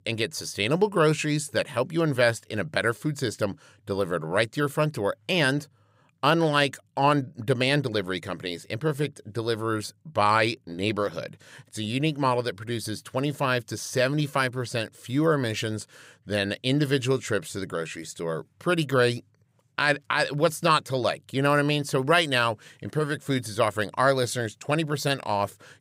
and get sustainable groceries that help you invest in a better food system delivered right to your front door. And unlike on demand delivery companies, Imperfect delivers by neighborhood. It's a unique model that produces 25 to 75% fewer emissions than individual trips to the grocery store. Pretty great. I, I what's not to like? You know what I mean. So right now, Imperfect Foods is offering our listeners twenty percent off